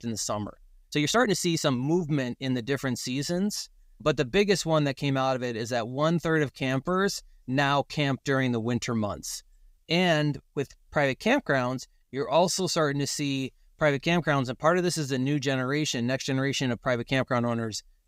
in the summer. So you're starting to see some movement in the different seasons. But the biggest one that came out of it is that one third of campers now camp during the winter months. And with private campgrounds, you're also starting to see private campgrounds. And part of this is a new generation, next generation of private campground owners